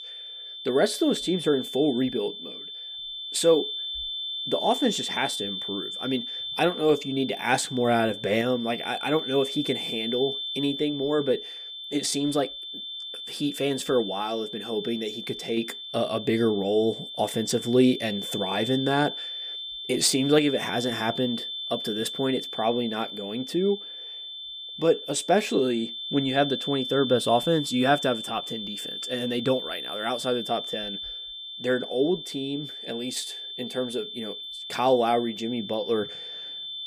The rest of those teams are in full rebuild mode, so the offense just has to improve. I mean, I don't know if you need to ask more out of Bam. Like, I, I don't know if he can handle anything more. But it seems like Heat fans for a while have been hoping that he could take a, a bigger role offensively and thrive in that. It seems like if it hasn't happened. Up to this point, it's probably not going to. But especially when you have the 23rd best offense, you have to have a top 10 defense. And they don't right now. They're outside the top 10. They're an old team, at least in terms of, you know, Kyle Lowry, Jimmy Butler.